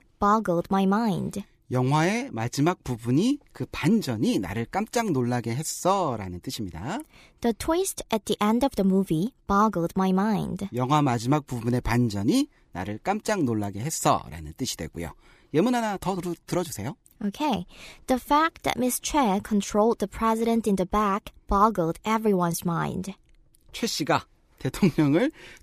boggled my mind. 영화의 마지막 부분이 그 반전이 나를 깜짝 놀라게 했어라는 뜻입니다. The twist at the end of the movie boggled my mind. 영화 마지막 부분의 반전이 나를 깜짝 놀라게 했어라는 뜻이 되고요. 예문 하나 더 들어주세요. Okay, the fact that Miss c h e controlled the president in the back boggled everyone's mind. 최 씨가 대통령을